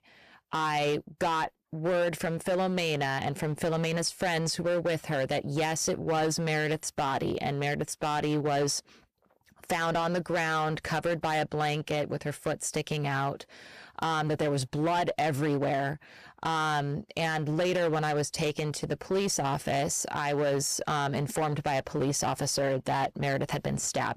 I got word from Philomena and from Philomena's friends who were with her that yes, it was Meredith's body. And Meredith's body was found on the ground, covered by a blanket, with her foot sticking out. Um, that there was blood everywhere um, and later when i was taken to the police office i was um, informed by a police officer that meredith had been